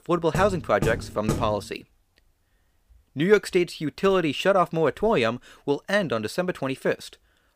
housing projects from the policy. New York State's utility shutoff moratorium will end on December 21st.